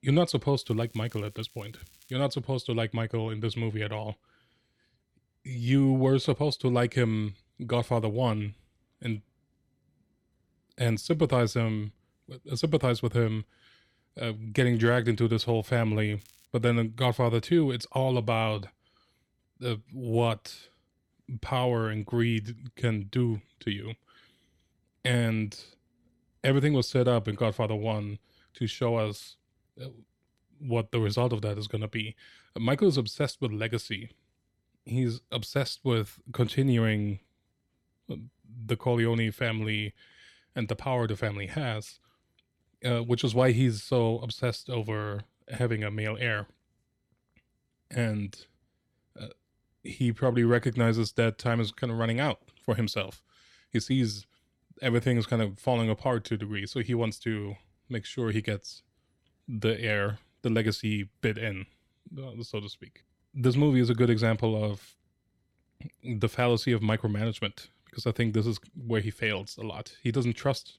you're not supposed to like michael at this point you're not supposed to like michael in this movie at all you were supposed to like him godfather 1 and and sympathize him sympathize with him uh, getting dragged into this whole family but then in godfather 2 it's all about uh, what power and greed can do to you. And everything was set up in Godfather 1 to show us what the result of that is going to be. Michael is obsessed with legacy. He's obsessed with continuing the Corleone family and the power the family has, uh, which is why he's so obsessed over having a male heir. And he probably recognizes that time is kind of running out for himself. He sees everything is kind of falling apart to a degree, so he wants to make sure he gets the air, the legacy, bit in, so to speak. This movie is a good example of the fallacy of micromanagement, because I think this is where he fails a lot. He doesn't trust